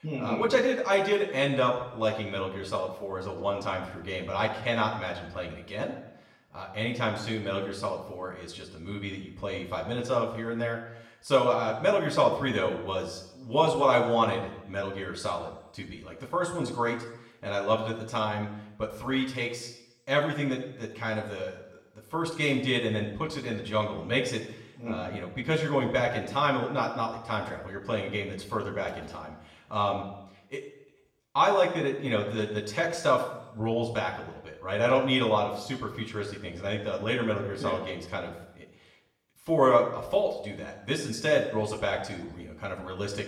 mm-hmm. uh, which I did I did end up liking Metal Gear Solid 4 as a one time through game, but I cannot imagine playing it again. Uh, anytime soon, Metal Gear Solid Four is just a movie that you play five minutes of here and there. So, uh, Metal Gear Solid Three, though, was was what I wanted Metal Gear Solid to be. Like the first one's great, and I loved it at the time. But three takes everything that that kind of the the first game did, and then puts it in the jungle and makes it. Mm-hmm. Uh, you know, because you're going back in time, not not like time travel. You're playing a game that's further back in time. Um, I like that it, you know, the, the tech stuff rolls back a little bit, right? I don't need a lot of super futuristic things, and I think the later Metal Gear Solid yeah. games kind of, for a, a fault, to do that. This instead rolls it back to, you know, kind of a realistic